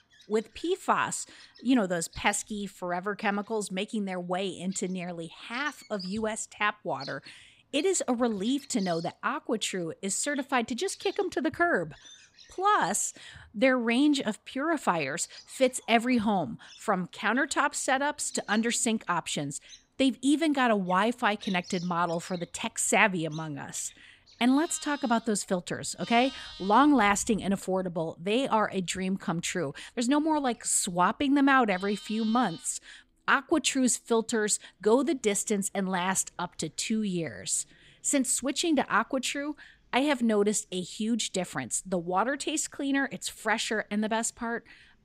With PFAS, you know, those pesky forever chemicals making their way into nearly half of U.S. tap water, it is a relief to know that AquaTrue is certified to just kick them to the curb. Plus, their range of purifiers fits every home, from countertop setups to under-sink options. They've even got a Wi-Fi connected model for the tech-savvy among us. And let's talk about those filters, okay? Long-lasting and affordable, they are a dream come true. There's no more like swapping them out every few months. AquaTrue's filters go the distance and last up to two years. Since switching to AquaTrue. I have noticed a huge difference. The water tastes cleaner, it's fresher, and the best part,